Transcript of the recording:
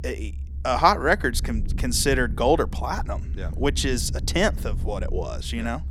a, a hot records con- considered gold or platinum yeah. which is a tenth of what it was you yeah. know